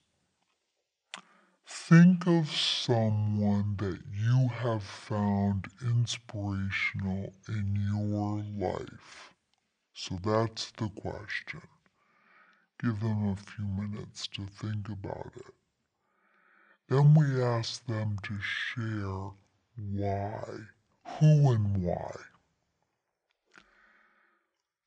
think of someone that you have found inspirational in your life. So that's the question. Give them a few minutes to think about it then we ask them to share why who and why